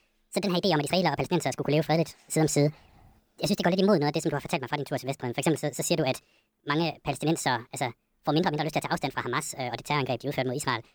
Så den her idé om, at israeler og palæstinenser skulle kunne leve fredeligt side om side, jeg synes, det går lidt imod noget af det, som du har fortalt mig fra din tur til Vestbreden. For eksempel så, så siger du, at mange palæstinenser, altså, får mindre og mindre lyst til at tage afstand fra Hamas øh, og det terrorangreb, de udførte mod Israel,